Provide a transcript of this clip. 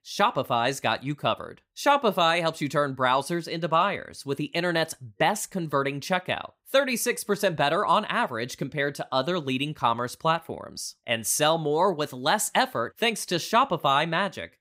Shopify's got you covered. Shopify helps you turn browsers into buyers with the internet's best converting checkout, 36% better on average compared to other leading commerce platforms. And sell more with less effort thanks to Shopify Magic,